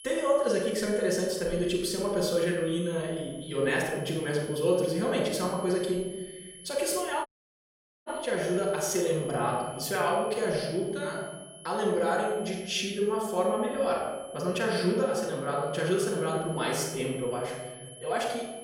Teve outras aqui que são interessantes também, do tipo ser uma pessoa genuína e, e honesta contigo mesmo e com os outros. E realmente, isso é uma coisa que. Só que isso não é algo que te ajuda a ser lembrado, isso é algo que ajuda. A lembrarem de ti de uma forma melhor Mas não te ajuda a ser lembrado Não te ajuda a ser lembrado por mais tempo, eu acho Eu acho que,